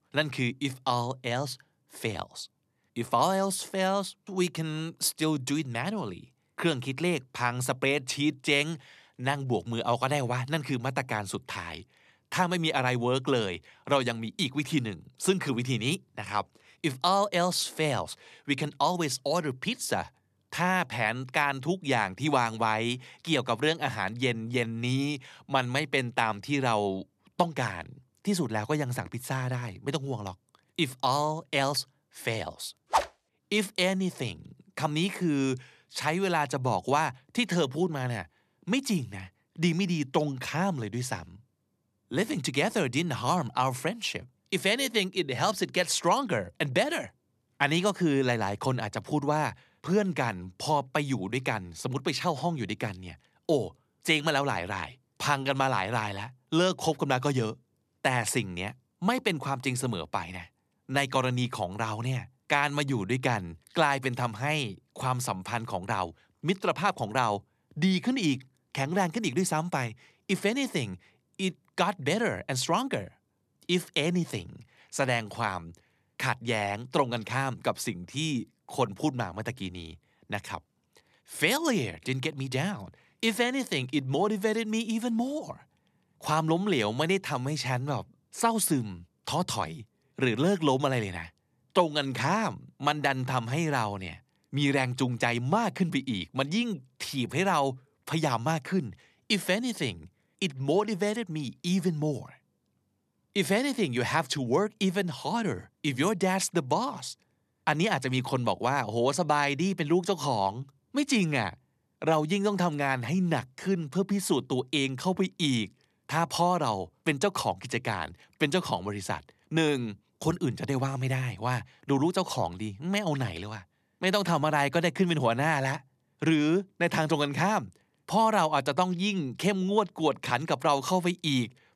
นั่นคือ if all else fails If all else fails we can still do it manually เครื่องคิดเลขพังสเปรดชีตเจ๊งนั่งบวกมือเอาก็ได้วะนั่นคือมาตรการสุดท้ายถ้าไม่มีอะไรเวิร์กเลยเรายังมีอีกวิธีหนึ่งซึ่งคือวิธีนี้นะครับ if all else fails we can always order pizza ถ้าแผนการทุกอย่างที่วางไว้เกี่ยวกับเรื่องอาหารเย็นเย็นนี้มันไม่เป็นตามที่เราต้องการที่สุดแล้วก็ยังสั่งพิซซ่าได้ไม่ต้องห่วงหรอก if all else fails if anything คำนี้คือใช้เวลาจะบอกว่าที่เธอพูดมาเนะี่ยไม่จริงนะดีไม่ดีตรงข้ามเลยด้วยซ้า Living together didn't harm our friendship. If anything, it helps it get stronger and better. อันนี้ก็คือหลายๆคนอาจจะพูดว่าเพื่อนกันพอไปอยู่ด้วยกันสมมติไปเช่าห้องอยู่ด้วยกันเนี่ยโอ้เจงมาแล้วหลายรายพังกันมาหลายรายแล้วเลิกคบกันมาก็เยอะแต่สิ่งนี้ไม่เป็นความจริงเสมอไปนะในกรณีของเราเนี่ยการมาอยู่ด้วยกันกลายเป็นทำให้ความสัมพันธ์ของเรามิตรภาพของเราดีขึ้นอีกแข็งแรงขึ้นอีกด้วยซ้ำไป If anything it got better and stronger if anything แสดงความขัดแยง้งตรงกันข้ามกับสิ่งที่คนพูดมาเมื่อกี้นี้นะครับ failure didn't get me down if anything it motivated me even more ความล้มเหลวไม่ได้ทำให้ฉันแบบเศร้าซึมท้อถอยหรือเลิกล้มอะไรเลยนะตรงกันข้ามมันดันทำให้เราเนี่ยมีแรงจูงใจมากขึ้นไปอีกมันยิ่งถีบให้เราพยายามมากขึ้น if anything it motivated me even more. if anything you have to work even harder if your dad's the boss. อันนี้อาจจะมีคนบอกว่าโห oh, สบายดีเป็นลูกเจ้าของไม่จริงอะ่ะเรายิ่งต้องทำงานให้หนักขึ้นเพื่อพิสูจน์ตัวเองเข้าไปอีกถ้าพ่อเราเป็นเจ้าของกิจการเป็นเจ้าของบริษัทหนึ่งคนอื่นจะได้ว่าไม่ได้ว่าดูลูกเจ้าของดีไม่เอาไหนเลยว่าไม่ต้องทำอะไรก็ได้ขึ้นเป็นหัวหน้าละหรือในทางตรงกันข้ามพ่อเราอาจจะต้องยิ่งเข้มงวดกวดขันกับเราเข้าไปอีกเ